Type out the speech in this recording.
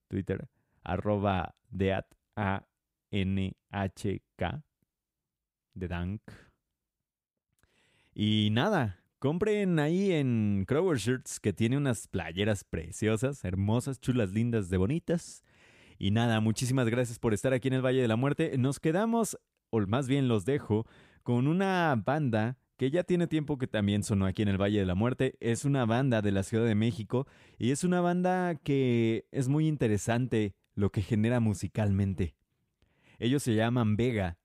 Twitter. Arroba de, at, A N H K. The Dank. Y nada. Compren ahí en Crower Shirts que tiene unas playeras preciosas, hermosas, chulas, lindas, de bonitas. Y nada, muchísimas gracias por estar aquí en el Valle de la Muerte. Nos quedamos, o más bien los dejo, con una banda que ya tiene tiempo que también sonó aquí en el Valle de la Muerte. Es una banda de la Ciudad de México. Y es una banda que es muy interesante lo que genera musicalmente. Ellos se llaman Vega.